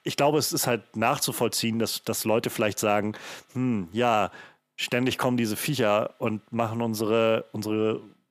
ich glaube, es ist halt nachzuvollziehen, dass, dass Leute vielleicht sagen, hm, ja, ständig kommen diese Viecher und machen unsere, unsere